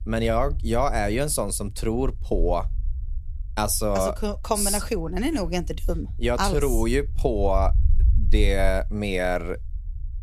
Men jag, jag är ju en sån som tror på... Alltså, alltså ko- Kombinationen s- är nog inte dum. Jag Alls. tror ju på det mer...